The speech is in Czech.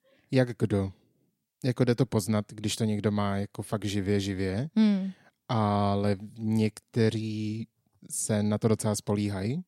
Jak kdo? Jako jde to poznat, když to někdo má jako fakt živě, živě, hmm. ale někteří se na to docela spolíhají, hmm.